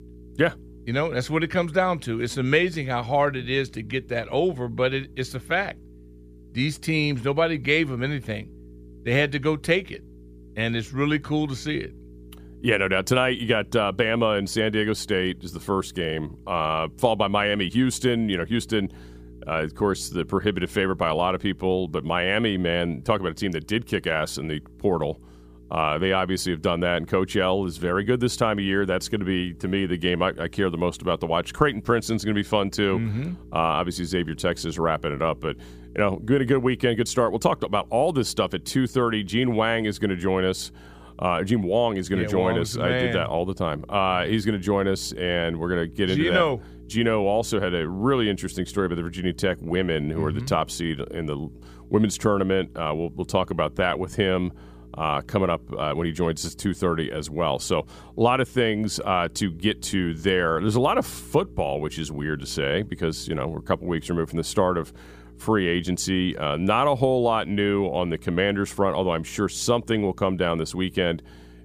Yeah. You know, that's what it comes down to. It's amazing how hard it is to get that over, but it, it's a fact. These teams, nobody gave them anything; they had to go take it, and it's really cool to see it. Yeah, no doubt. Tonight you got uh, Bama and San Diego State is the first game, uh, followed by Miami, Houston. You know, Houston, uh, of course, the prohibitive favorite by a lot of people, but Miami, man, talk about a team that did kick ass in the portal. Uh, they obviously have done that, and Coach L is very good this time of year. That's going to be, to me, the game I, I care the most about to watch. Creighton Princeton's going to be fun too. Mm-hmm. Uh, obviously, Xavier Texas wrapping it up, but. You know, good a good weekend, good start. We'll talk about all this stuff at two thirty. Gene Wang is going to join us. Uh, Gene Wong is going to yeah, join Wong's us. I man. did that all the time. Uh, he's going to join us, and we're going to get into Gino. That. Gino also had a really interesting story about the Virginia Tech women who mm-hmm. are the top seed in the women's tournament. Uh, we'll we'll talk about that with him uh, coming up uh, when he joins us at two thirty as well. So a lot of things uh, to get to there. There's a lot of football, which is weird to say because you know we're a couple weeks removed from the start of. Free agency, uh, not a whole lot new on the commanders' front. Although I'm sure something will come down this weekend